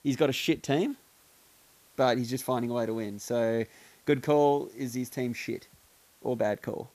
He's got a shit team, but he's just finding a way to win. So, good call. Is his team shit or bad call?